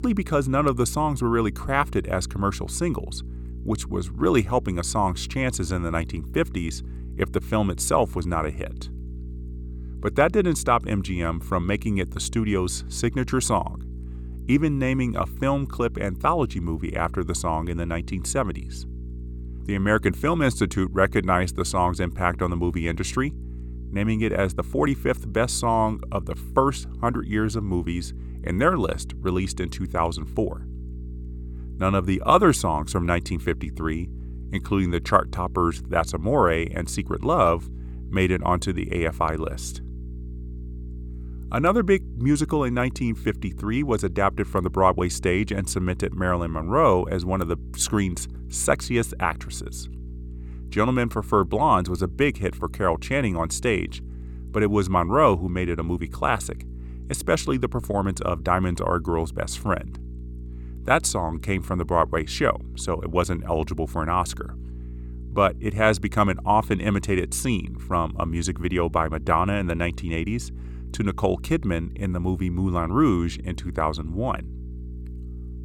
because none of the songs were really crafted as commercial singles, which was really helping a song's chances in the 1950s if the film itself was not a hit. But that didn't stop MGM from making it the studio's signature song, even naming a film clip anthology movie after the song in the 1970s. The American Film Institute recognized the song's impact on the movie industry. Naming it as the 45th best song of the first 100 years of movies in their list released in 2004. None of the other songs from 1953, including the chart toppers That's Amore and Secret Love, made it onto the AFI list. Another big musical in 1953 was adapted from the Broadway stage and cemented Marilyn Monroe as one of the screen's sexiest actresses. Gentlemen Prefer Blondes was a big hit for Carol Channing on stage, but it was Monroe who made it a movie classic, especially the performance of Diamonds Are a Girl's Best Friend. That song came from the Broadway show, so it wasn't eligible for an Oscar. But it has become an often imitated scene, from a music video by Madonna in the 1980s to Nicole Kidman in the movie Moulin Rouge in 2001.